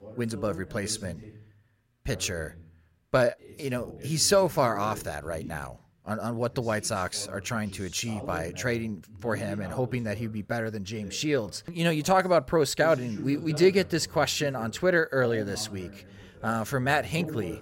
wins above replacement pitcher but you know he's so far off that right now on, on what the white sox are trying to achieve by trading for him and hoping that he would be better than james shields you know you talk about pro scouting we, we did get this question on twitter earlier this week uh, for matt hinkley